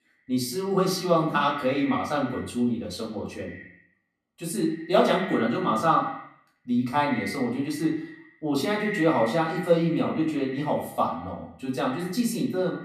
你似乎会希望他可以马上滚出你的生活圈，就是不要讲滚了，就马上离开你的生活圈，就是。我现在就觉得好像一分一秒，就觉得你好烦哦，就这样，就是即使你真